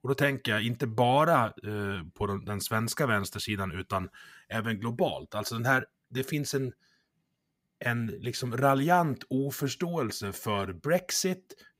Och då tänker jag inte bara eh, på de, den svenska vänstersidan utan även globalt. Alltså den här, det finns en, en liksom raljant oförståelse för Brexit,